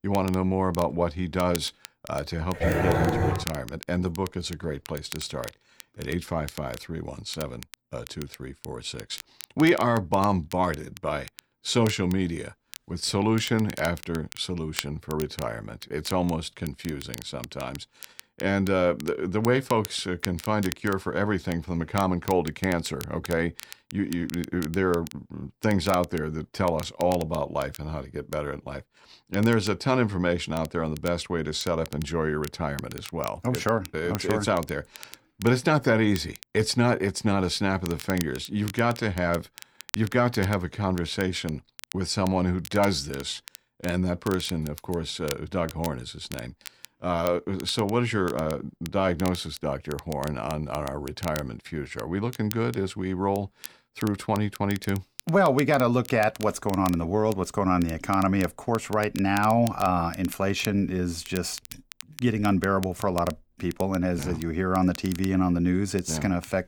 You want to know more about what he does uh, to help you get into retirement. And the book is a great place to start at 855 317 2346. We are bombarded by social media with solution after solution for retirement. It's almost confusing sometimes and uh, the, the way folks can find a cure for everything from a common cold to cancer okay you, you, you, there are things out there that tell us all about life and how to get better at life and there's a ton of information out there on the best way to set up enjoy your retirement as well oh, i it, sure. It, oh, sure it's out there but it's not that easy it's not it's not a snap of the fingers you've got to have you've got to have a conversation with someone who does this and that person of course uh, doug horn is his name uh, so, what is your uh, diagnosis, Dr. Horn, on, on our retirement future? Are we looking good as we roll through 2022? Well, we got to look at what's going on in the world, what's going on in the economy. Of course, right now, uh, inflation is just getting unbearable for a lot of people. And as yeah. you hear on the TV and on the news, it's yeah. going to